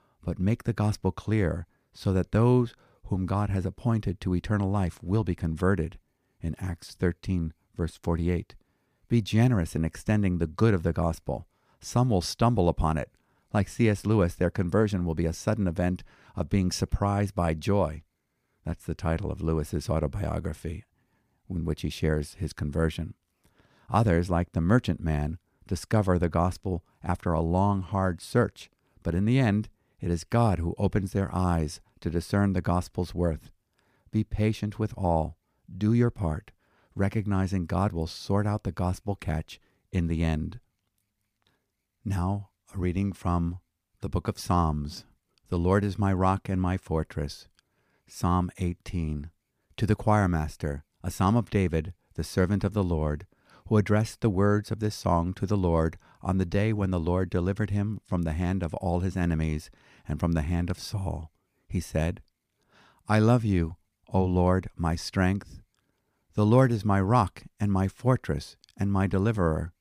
but make the gospel clear so that those whom god has appointed to eternal life will be converted in acts 13 verse 48 be generous in extending the good of the gospel some will stumble upon it like C.S. Lewis, their conversion will be a sudden event of being surprised by joy. That's the title of Lewis's autobiography, in which he shares his conversion. Others, like the merchantman, discover the gospel after a long, hard search. But in the end, it is God who opens their eyes to discern the gospel's worth. Be patient with all. Do your part, recognizing God will sort out the gospel catch in the end. Now, a reading from the Book of Psalms, The Lord is my rock and my fortress, Psalm 18, to the choirmaster, a psalm of David, the servant of the Lord, who addressed the words of this song to the Lord on the day when the Lord delivered him from the hand of all his enemies and from the hand of Saul. He said, I love you, O Lord, my strength. The Lord is my rock and my fortress and my deliverer,